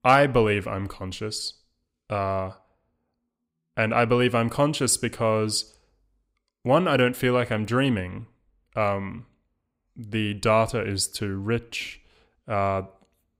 I believe I'm conscious, uh, and I believe I'm conscious because one, I don't feel like I'm dreaming um the data is too rich uh